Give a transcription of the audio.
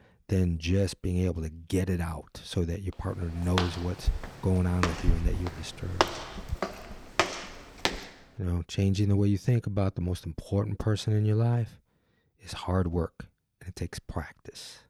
than just being able to get it out so that your partner knows what's going on with you and that you're disturbed. You know, changing the way you think about the most important person in your life is hard work and it takes practice